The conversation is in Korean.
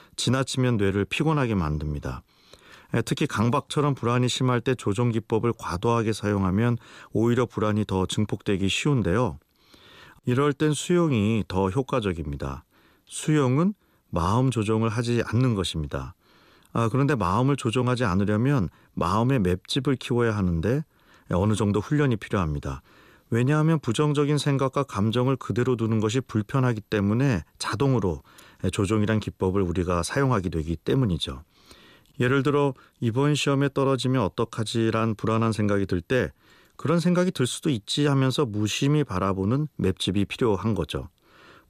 지나치면 뇌를 피곤하게 만듭니다. 특히 강박처럼 불안이 심할 때 조정 기법을 과도하게 사용하면 오히려 불안이 더 증폭되기 쉬운데요. 이럴 땐 수용이 더 효과적입니다. 수용은 마음 조정을 하지 않는 것입니다. 아 그런데 마음을 조종하지 않으려면 마음의 맵집을 키워야 하는데 어느 정도 훈련이 필요합니다. 왜냐하면 부정적인 생각과 감정을 그대로 두는 것이 불편하기 때문에 자동으로 조종이란 기법을 우리가 사용하게 되기 때문이죠. 예를 들어 이번 시험에 떨어지면 어떡하지? 란 불안한 생각이 들때 그런 생각이 들 수도 있지 하면서 무심히 바라보는 맵집이 필요한 거죠.